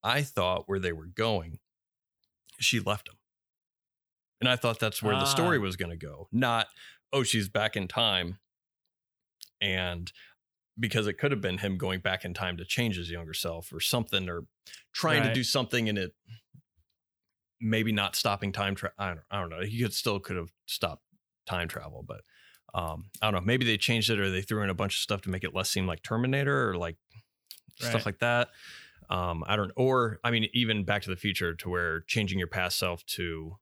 I thought where they were going, she left him, and I thought that's where uh. the story was going to go. Not, oh, she's back in time, and because it could have been him going back in time to change his younger self or something or trying right. to do something in it maybe not stopping time tra- I, don't, I don't know he could still could have stopped time travel but um i don't know maybe they changed it or they threw in a bunch of stuff to make it less seem like terminator or like right. stuff like that um i don't or i mean even back to the future to where changing your past self to